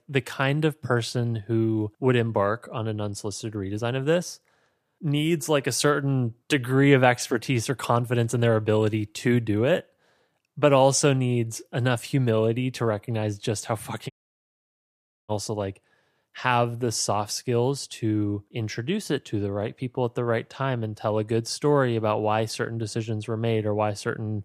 the kind of person who would embark on an unsolicited redesign of this needs like a certain degree of expertise or confidence in their ability to do it but also needs enough humility to recognize just how fucking and also like have the soft skills to introduce it to the right people at the right time and tell a good story about why certain decisions were made or why certain